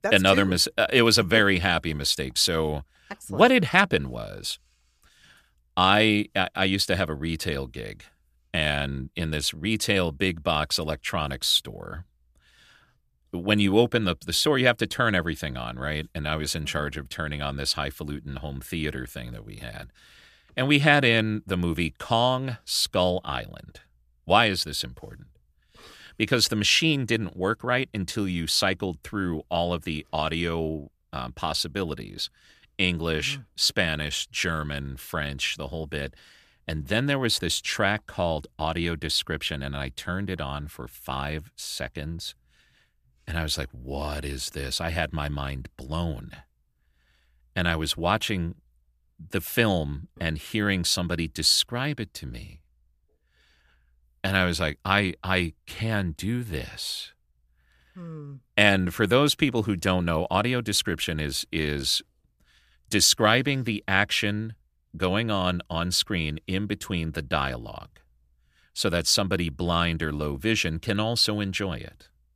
That's another mis- uh, it was a very happy mistake. So, Excellent. what had happened was I I used to have a retail gig, and in this retail big box electronics store, when you open the, the store, you have to turn everything on, right? And I was in charge of turning on this highfalutin home theater thing that we had. And we had in the movie Kong Skull Island. Why is this important? Because the machine didn't work right until you cycled through all of the audio uh, possibilities English, mm-hmm. Spanish, German, French, the whole bit. And then there was this track called Audio Description, and I turned it on for five seconds. And I was like, what is this? I had my mind blown. And I was watching the film and hearing somebody describe it to me and i was like i i can do this hmm. and for those people who don't know audio description is is describing the action going on on screen in between the dialogue so that somebody blind or low vision can also enjoy it